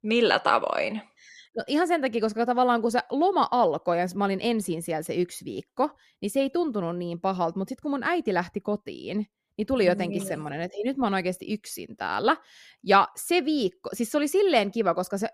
Millä tavoin? No, ihan sen takia, koska tavallaan kun se loma alkoi ja mä olin ensin siellä se yksi viikko, niin se ei tuntunut niin pahalt, mutta sitten kun mun äiti lähti kotiin, niin tuli jotenkin semmoinen, että ei, nyt mä oon yksin täällä. Ja se viikko, siis se oli silleen kiva, koska se